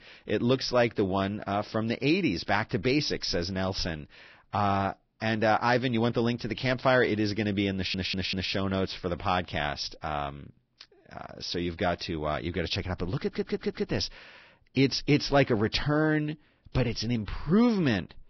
it looks like the one uh, from the 80s, back to basics says Nelson. Uh, and uh, Ivan, you want the link to the campfire? It is going to be in the show notes for the podcast. Um, uh, so you've got to uh, you've got to check it out. But look at this. It's it's like a return, but it's an improvement